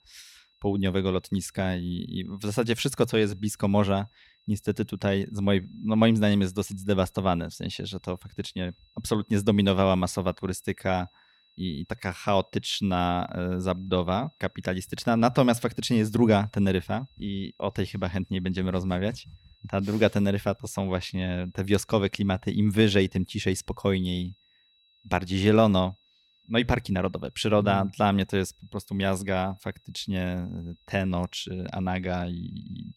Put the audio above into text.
południowego lotniska i, i w zasadzie wszystko, co jest blisko morza, niestety tutaj, z mojej, no moim zdaniem jest dosyć zdewastowane, w sensie, że to faktycznie absolutnie zdominowała masowa turystyka. I taka chaotyczna zabudowa kapitalistyczna. Natomiast faktycznie jest druga Teneryfa, i o tej chyba chętniej będziemy rozmawiać. Ta druga Teneryfa to są właśnie te wioskowe klimaty. Im wyżej, tym ciszej, spokojniej, bardziej zielono. No i parki narodowe. Przyroda hmm. dla mnie to jest po prostu miazga faktycznie Teno czy Anaga i, i,